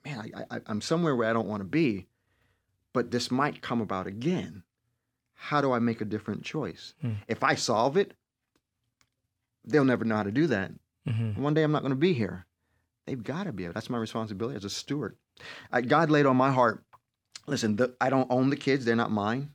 Man, I, I, I'm somewhere where I don't want to be. But this might come about again. How do I make a different choice? Mm-hmm. If I solve it, they'll never know how to do that. Mm-hmm. One day, I'm not going to be here. They've got to be. That's my responsibility as a steward. I, God laid on my heart listen, the, I don't own the kids. They're not mine.